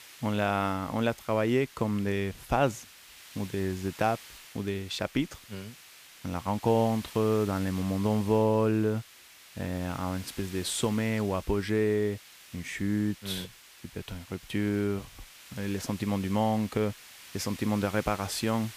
On l'a, on l'a travaillé comme des phases ou des étapes ou des chapitres, mmh. dans la rencontre, dans les moments d'envol, à une espèce de sommet ou apogée, une chute, mmh. qui peut être une rupture, et les sentiments du manque, les sentiments de réparation.